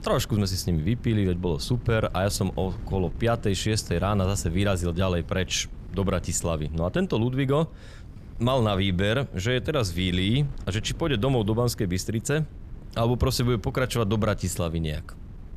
trošku sme si s nimi vypili, veď bolo super a ja som okolo 5. 6. rána zase vyrazil ďalej preč do Bratislavy. No a tento Ludvigo, mal na výber, že je teraz v Ilí a že či pôjde domov do Banskej Bystrice alebo proste bude pokračovať do Bratislavy nejak.